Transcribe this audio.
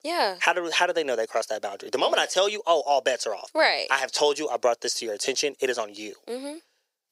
yeah how do how do they know they crossed that boundary the moment yeah. i tell you oh all bets are off right i have told you i brought this to your attention it is on you mm-hmm.